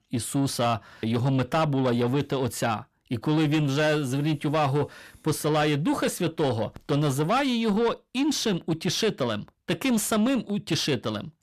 Ісуса його мета була явити Отця, і коли Він вже зверніть увагу посилає Духа Святого, то називає його іншим утішителем, таким самим утішителем.